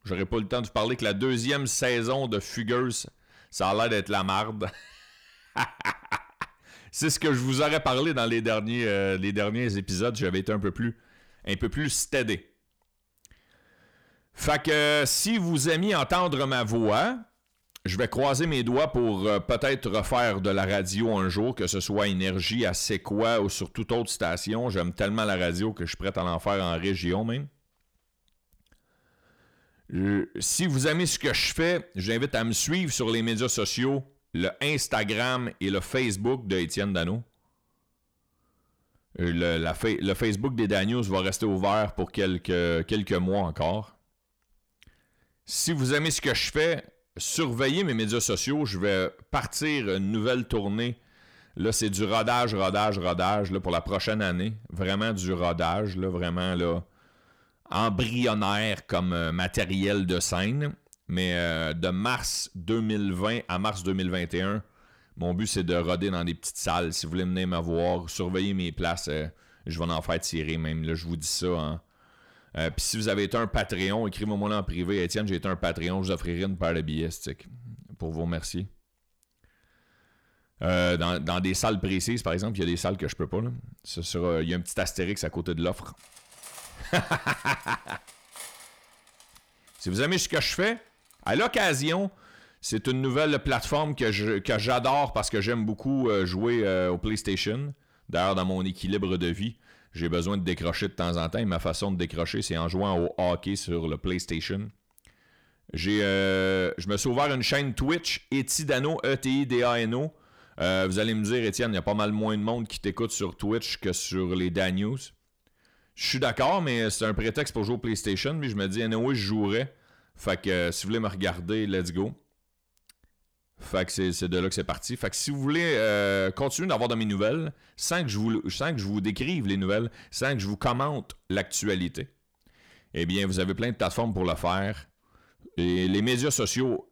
J'aurais pas eu le temps de vous parler que la deuxième saison de Fugueuse, ça a l'air d'être la marde. c'est ce que je vous aurais parlé dans les derniers, euh, les derniers épisodes. J'avais été un peu plus un peu plus steadé. Fait que euh, si vous aimez entendre ma voix, je vais croiser mes doigts pour euh, peut-être refaire de la radio un jour, que ce soit Énergie, à, à quoi ou sur toute autre station. J'aime tellement la radio que je suis prêt à l'en faire en région même. Je, si vous aimez ce que je fais, j'invite à me suivre sur les médias sociaux, le Instagram et le Facebook de d'Étienne Dano. Le, fa- le Facebook des Daniels va rester ouvert pour quelques, quelques mois encore. Si vous aimez ce que je fais, surveillez mes médias sociaux, je vais partir une nouvelle tournée. Là, c'est du rodage, rodage, rodage là, pour la prochaine année. Vraiment du rodage, là, vraiment là, embryonnaire comme matériel de scène. Mais euh, de mars 2020 à mars 2021, mon but c'est de roder dans des petites salles. Si vous voulez venir me voir, surveillez mes places, euh, je vais en faire tirer même. Là, je vous dis ça hein. Euh, Puis si vous avez été un Patreon, écrivez-moi en privé, Étienne, j'ai été un Patreon, je vous offrirai une paire de billets pour vous remercier. Euh, dans, dans des salles précises, par exemple, il y a des salles que je peux pas. Il y a un petit astérix à côté de l'offre. si vous aimez ce que je fais, à l'occasion, c'est une nouvelle plateforme que, je, que j'adore parce que j'aime beaucoup jouer au PlayStation. D'ailleurs, dans mon équilibre de vie. J'ai besoin de décrocher de temps en temps. et Ma façon de décrocher, c'est en jouant au hockey sur le PlayStation. J'ai, euh, je me suis ouvert une chaîne Twitch, Eti Dano, E-T-I-D-A-N-O. E-t-i-d-a-n-o. Euh, vous allez me dire, Étienne, il y a pas mal moins de monde qui t'écoute sur Twitch que sur les Dan Je suis d'accord, mais c'est un prétexte pour jouer au PlayStation. Puis je me dis, non anyway, je jouerais. Fait que euh, si vous voulez me regarder, let's go fac que c'est, c'est de là que c'est parti. Fait que si vous voulez euh, continuer d'avoir de mes nouvelles, sans que, je vous, sans que je vous décrive les nouvelles, sans que je vous commente l'actualité, eh bien, vous avez plein de plateformes pour le faire. Et les médias sociaux,